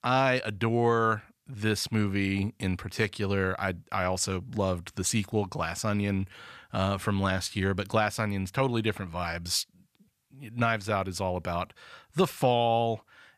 I adore. This movie in particular. I, I also loved the sequel, Glass Onion, uh, from last year, but Glass Onion's totally different vibes. Knives Out is all about the fall